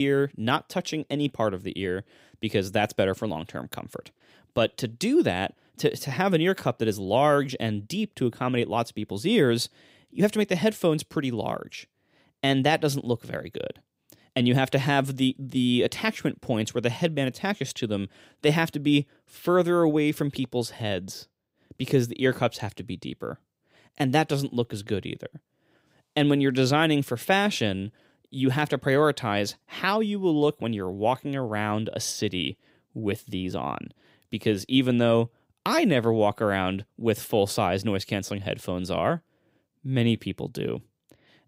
not touching any part of the ear, because that's better for long-term comfort. But to do that, to, to have an ear cup that is large and deep to accommodate lots of people's ears, you have to make the headphones pretty large. And that doesn't look very good. And you have to have the, the attachment points where the headband attaches to them, they have to be further away from people's heads because the ear cups have to be deeper and that doesn't look as good either. And when you're designing for fashion, you have to prioritize how you will look when you're walking around a city with these on because even though I never walk around with full-size noise-canceling headphones are, many people do.